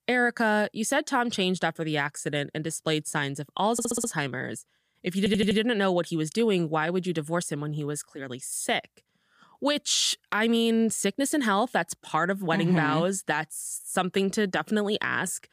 Erica, you said Tom changed after the accident and displayed signs of Alzheimer's. If you didn't know what he was doing, why would you divorce him when he was clearly sick? Which I mean, sickness and health, that's part of wedding mm-hmm. vows. That's something to definitely ask.